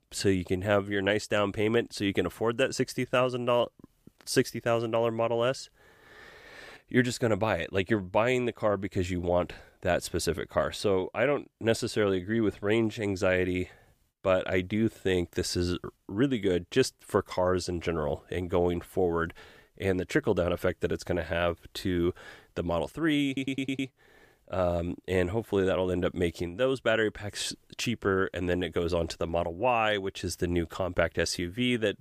so you can have your nice down payment so you can afford that $60,000 $60, Model S, you're just going to buy it. Like you're buying the car because you want that specific car. So I don't necessarily agree with range anxiety. But I do think this is really good, just for cars in general, and going forward, and the trickle down effect that it's going to have to the Model 3, um, and hopefully that'll end up making those battery packs cheaper, and then it goes on to the Model Y, which is the new compact SUV that